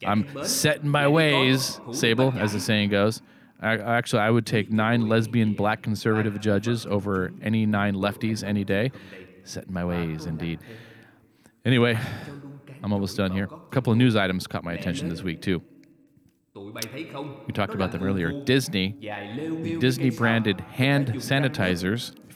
I'm setting my ways, Sable, as the saying goes. I, actually, I would take nine lesbian black conservative judges over any nine lefties any day. Setting my ways, indeed. Anyway. I'm almost done here. A couple of news items caught my attention this week, too. We talked about them earlier. Disney, the Disney branded hand sanitizers